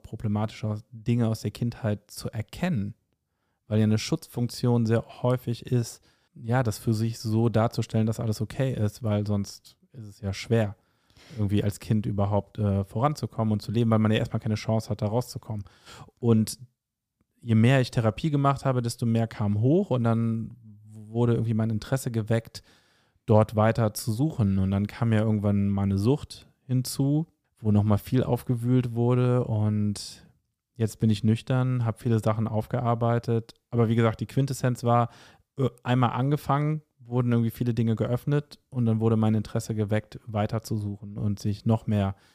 problematische Dinge aus der Kindheit zu erkennen, weil ja eine Schutzfunktion sehr häufig ist, ja, das für sich so darzustellen, dass alles okay ist, weil sonst ist es ja schwer, irgendwie als Kind überhaupt äh, voranzukommen und zu leben, weil man ja erstmal keine Chance hat, da rauszukommen. Und je mehr ich Therapie gemacht habe, desto mehr kam hoch und dann wurde irgendwie mein Interesse geweckt, dort weiter zu suchen. Und dann kam ja irgendwann meine Sucht hinzu, wo nochmal viel aufgewühlt wurde. Und jetzt bin ich nüchtern, habe viele Sachen aufgearbeitet. Aber wie gesagt, die Quintessenz war einmal angefangen, wurden irgendwie viele Dinge geöffnet und dann wurde mein Interesse geweckt, weiter zu suchen und sich noch mehr